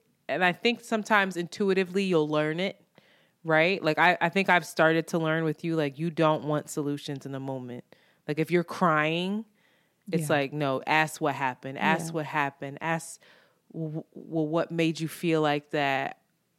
and i think sometimes intuitively you'll learn it right like i i think i've started to learn with you like you don't want solutions in the moment like if you're crying it's yeah. like no ask what happened ask yeah. what happened ask well what made you feel like that